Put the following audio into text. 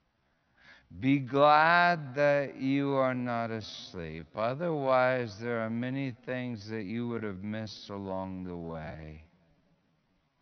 Be glad that you are not asleep. Otherwise, there are many things that you would have missed along the way.